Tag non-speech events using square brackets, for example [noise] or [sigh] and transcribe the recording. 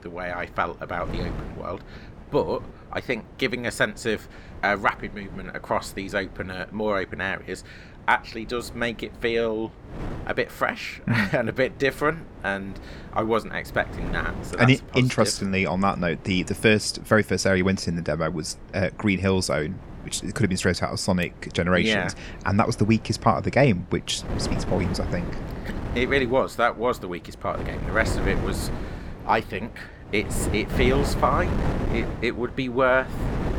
the way I felt about the open world. But I think giving a sense of uh, rapid movement across these opener, more open areas actually does make it feel. A bit fresh mm-hmm. and a bit different, and I wasn't expecting that. So, that's and it, interestingly, on that note, the, the first very first area you went in the demo was uh, Green Hill Zone, which could have been straight out of Sonic Generations, yeah. and that was the weakest part of the game, which speaks volumes, I think. [laughs] it really was. That was the weakest part of the game. The rest of it was, I think it's it feels fine. It it would be worth